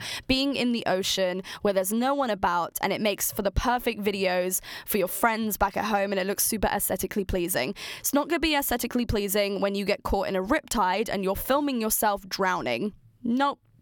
being in the ocean where there's no one about and it makes for the perfect videos for your friends back at home and it looks super aesthetically pleasing. It's not going to be aesthetically pleasing when you get caught in a rip tide and you're filming yourself drowning.